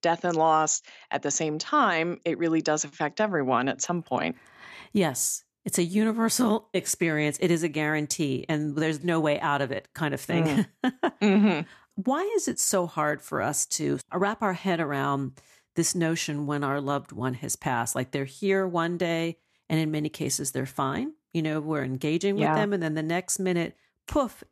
death and loss, at the same time, it really does affect everyone at some point. Yes, it's a universal experience. It is a guarantee, and there's no way out of it, kind of thing. Mm-hmm. mm-hmm. Why is it so hard for us to wrap our head around this notion when our loved one has passed? Like they're here one day, and in many cases, they're fine you know we're engaging with yeah. them and then the next minute poof